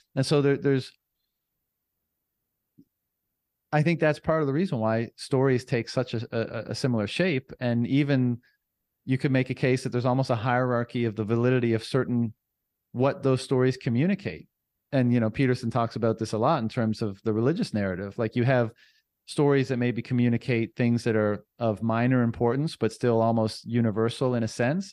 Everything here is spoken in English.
and so there, there's. I think that's part of the reason why stories take such a, a, a similar shape. And even you could make a case that there's almost a hierarchy of the validity of certain what those stories communicate. And, you know, Peterson talks about this a lot in terms of the religious narrative. Like you have stories that maybe communicate things that are of minor importance, but still almost universal in a sense.